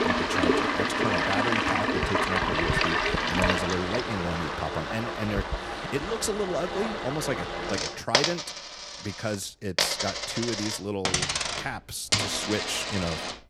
You could charge an external battery pack that takes micro USB, and then there's a little lightning one you pop on. And and there, it looks a little ugly, almost like a like a trident, because it's got two of these little caps to switch. You know,